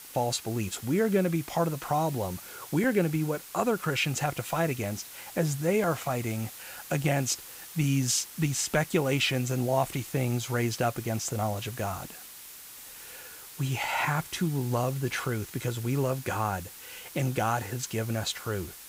false beliefs. We are going to be part of the problem. We are going to be what other Christians have to fight against as they are fighting against these, these speculations and lofty things raised up against the knowledge of God. We have to love the truth because we love God and God has given us truth.